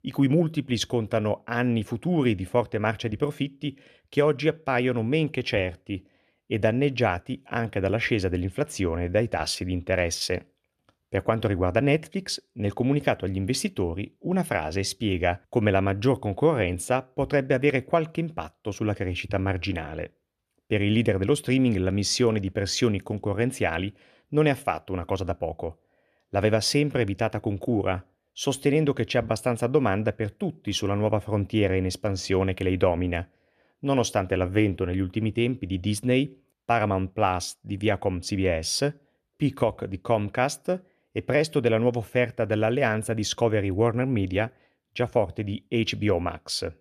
i cui multipli scontano anni futuri di forte marcia di profitti che oggi appaiono men che certi e danneggiati anche dall'ascesa dell'inflazione e dai tassi di interesse. Per quanto riguarda Netflix, nel comunicato agli investitori una frase spiega come la maggior concorrenza potrebbe avere qualche impatto sulla crescita marginale. Per il leader dello streaming la missione di pressioni concorrenziali non è affatto una cosa da poco. L'aveva sempre evitata con cura, sostenendo che c'è abbastanza domanda per tutti sulla nuova frontiera in espansione che lei domina, nonostante l'avvento negli ultimi tempi di Disney, Paramount Plus di Viacom CBS, Peacock di Comcast, e presto della nuova offerta dell'alleanza Discovery Warner Media già forte di HBO Max.